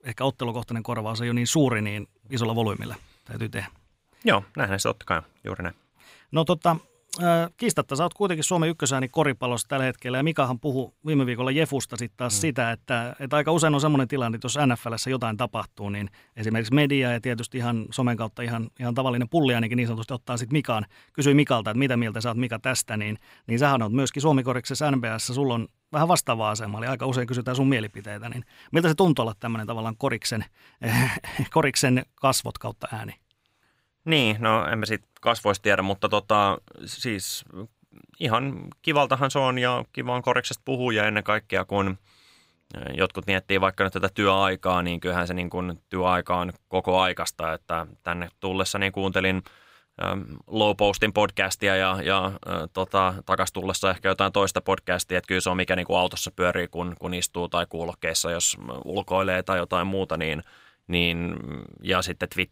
ehkä ottelukohtainen korvaus ei ole niin suuri, niin isolla volyymilla täytyy tehdä. Joo, nähdään se totta juuri näin. No, tota. Kistatta, kiistatta, sä oot kuitenkin Suomen ykkösääni niin koripallossa tällä hetkellä, ja Mikahan puhuu viime viikolla Jefusta sitten mm. sitä, että, että, aika usein on sellainen tilanne, että jos NFLssä jotain tapahtuu, niin esimerkiksi media ja tietysti ihan somen kautta ihan, ihan tavallinen pulli ainakin niin sanotusti ottaa sitten Mikaan, kysyi Mikalta, että mitä mieltä sä oot Mika tästä, niin, niin sähän on myöskin Suomen Koriksessa NBS, sulla on vähän vastaava aika usein kysytään sun mielipiteitä, niin miltä se tuntuu olla tämmöinen tavallaan koriksen, koriksen kasvot kautta ääni? Niin, no en mä siitä tiedä, mutta tota, siis ihan kivaltahan se on ja kiva on puhuja ennen kaikkea kun jotkut miettii vaikka nyt tätä työaikaa, niin kyllähän se niin kuin työaika on koko aikasta, että tänne tullessa niin kuuntelin low Postin podcastia ja, ja tota, takas tullessa ehkä jotain toista podcastia, että kyllä se on mikä niin kuin autossa pyörii, kun, kun istuu tai kuulokkeissa, jos ulkoilee tai jotain muuta, niin niin, ja sitten